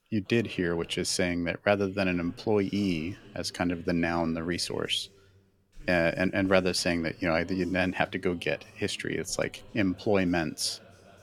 you did here, which is saying that rather than an employee as kind of the noun, the resource uh, and and rather saying that you know you then have to go get history. It's like employments.